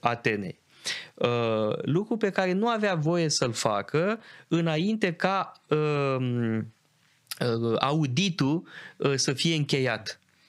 Atenei. Uh, lucru pe care nu avea voie să-l facă înainte ca uh, auditul uh, să fie încheiat.